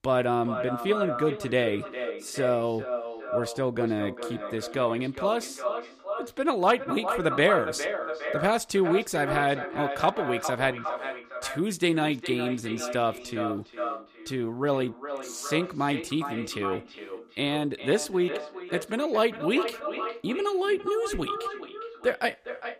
but um been feeling good today, so we're still going to keep this going. And plus, it's been a light week for the bears. The past 2 weeks I've had, well a couple weeks I've had Tuesday night games and stuff to to really sink my teeth into. And this week it's been a light week, even a light news week. There, I,